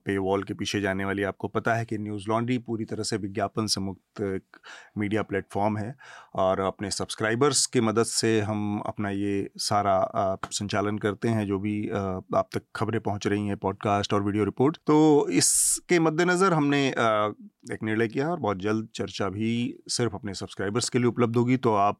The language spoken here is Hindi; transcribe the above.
पे वॉल के पीछे जाने वाली आपको पता है कि न्यूज लॉन्ड्री पूरी तरह से विज्ञापन से मुक्त मीडिया प्लेटफॉर्म है और अपने सब्सक्राइबर्स की मदद से हम अपना ये सारा संचालन करते हैं जो भी आप तक खबरें पहुंच रही हैं पॉडकास्ट और वीडियो रिपोर्ट तो तो इसके मद्देनज़र हमने एक निर्णय किया और बहुत जल्द चर्चा भी सिर्फ अपने सब्सक्राइबर्स के लिए उपलब्ध होगी तो आप